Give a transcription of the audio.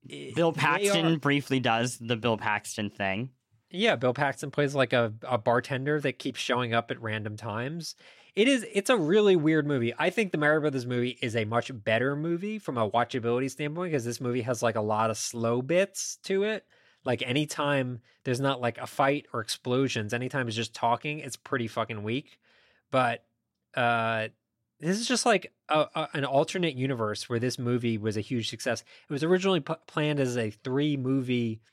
Bill Paxton are, briefly does the Bill Paxton thing yeah bill paxton plays like a, a bartender that keeps showing up at random times it is it's a really weird movie i think the Mary brothers movie is a much better movie from a watchability standpoint because this movie has like a lot of slow bits to it like anytime there's not like a fight or explosions anytime it's just talking it's pretty fucking weak but uh, this is just like a, a, an alternate universe where this movie was a huge success it was originally p- planned as a three movie